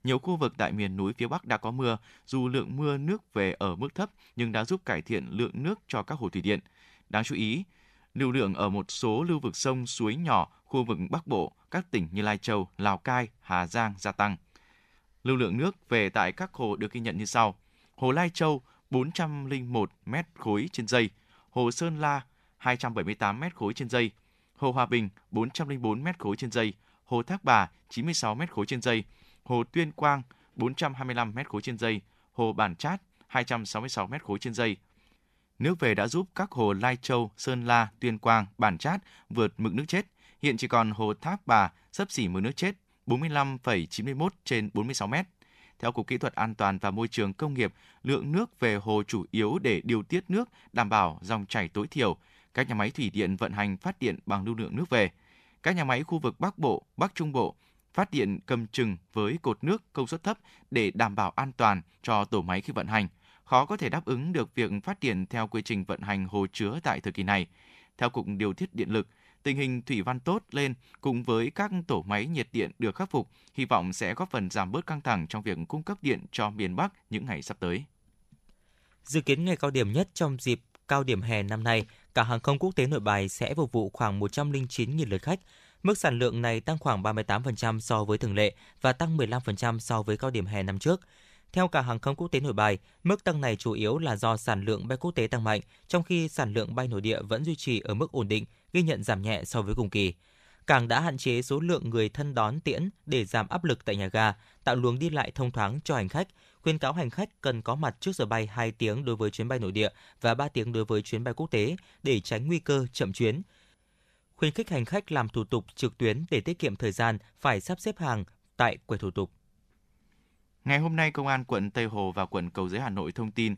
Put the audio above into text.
nhiều khu vực tại miền núi phía Bắc đã có mưa, dù lượng mưa nước về ở mức thấp nhưng đã giúp cải thiện lượng nước cho các hồ thủy điện. Đáng chú ý, lưu lượng ở một số lưu vực sông, suối nhỏ, khu vực Bắc Bộ, các tỉnh như Lai Châu, Lào Cai, Hà Giang gia tăng. Lưu lượng nước về tại các hồ được ghi nhận như sau. Hồ Lai Châu 401 m khối trên dây, Hồ Sơn La 278 m khối trên dây, Hồ Hòa Bình 404 m khối trên dây, Hồ Thác Bà 96 m khối trên dây, Hồ Tuyên Quang 425 m khối trên dây, Hồ Bản Chát 266 m khối trên dây, Nước về đã giúp các hồ Lai Châu, Sơn La, Tuyên Quang, Bản Chát vượt mực nước chết. Hiện chỉ còn hồ Tháp Bà sắp xỉ mực nước chết 45,91 trên 46 mét. Theo Cục Kỹ thuật An toàn và Môi trường Công nghiệp, lượng nước về hồ chủ yếu để điều tiết nước đảm bảo dòng chảy tối thiểu. Các nhà máy thủy điện vận hành phát điện bằng lưu lượng nước về. Các nhà máy khu vực Bắc Bộ, Bắc Trung Bộ phát điện cầm chừng với cột nước công suất thấp để đảm bảo an toàn cho tổ máy khi vận hành khó có thể đáp ứng được việc phát điện theo quy trình vận hành hồ chứa tại thời kỳ này. Theo Cục Điều thiết Điện lực, tình hình thủy văn tốt lên cùng với các tổ máy nhiệt điện được khắc phục, hy vọng sẽ góp phần giảm bớt căng thẳng trong việc cung cấp điện cho miền Bắc những ngày sắp tới. Dự kiến ngày cao điểm nhất trong dịp cao điểm hè năm nay, cả hàng không quốc tế nội bài sẽ phục vụ, vụ khoảng 109.000 lượt khách, Mức sản lượng này tăng khoảng 38% so với thường lệ và tăng 15% so với cao điểm hè năm trước. Theo cả hàng không quốc tế nội bài, mức tăng này chủ yếu là do sản lượng bay quốc tế tăng mạnh, trong khi sản lượng bay nội địa vẫn duy trì ở mức ổn định, ghi nhận giảm nhẹ so với cùng kỳ. Cảng đã hạn chế số lượng người thân đón tiễn để giảm áp lực tại nhà ga, tạo luồng đi lại thông thoáng cho hành khách, khuyên cáo hành khách cần có mặt trước giờ bay 2 tiếng đối với chuyến bay nội địa và 3 tiếng đối với chuyến bay quốc tế để tránh nguy cơ chậm chuyến. Khuyến khích hành khách làm thủ tục trực tuyến để tiết kiệm thời gian phải sắp xếp hàng tại quầy thủ tục. Ngày hôm nay, Công an quận Tây Hồ và quận Cầu Giấy Hà Nội thông tin